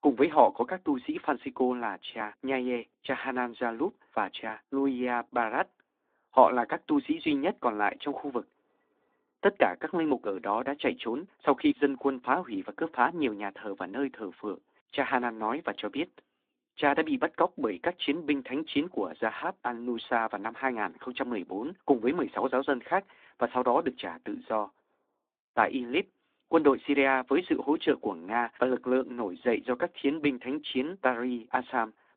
Cùng với họ có các tu sĩ Francisco là cha nha cha Hanan Jalub và cha Luia Barat. Họ là các tu sĩ duy nhất còn lại trong khu vực. Tất cả các linh mục ở đó đã chạy trốn sau khi dân quân phá hủy và cướp phá nhiều nhà thờ và nơi thờ phượng. Cha Hanan nói và cho biết, Cha đã bị bắt cóc bởi các chiến binh thánh chiến của Zahab al-Nusa vào năm 2014 cùng với 16 giáo dân khác và sau đó được trả tự do. Tại Idlib, quân đội Syria với sự hỗ trợ của Nga và lực lượng nổi dậy do các chiến binh thánh chiến Tari Asam